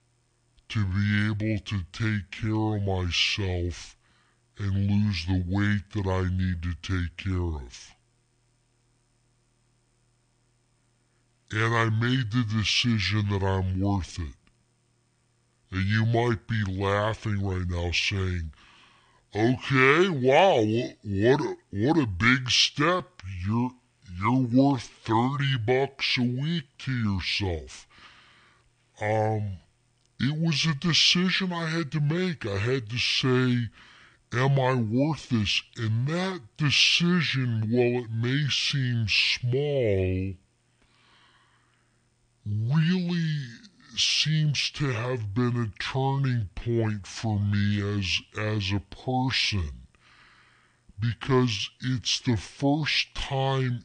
to be able to take care of myself and lose the weight that I need to take care of. And I made the decision that I'm worth it. And you might be laughing right now saying, okay, wow, what, what a big step. You're, you're worth 30 bucks a week to yourself. Um, it was a decision I had to make. I had to say, am I worth this? And that decision, while it may seem small, really seems to have been a turning point for me as, as a person because it's the first time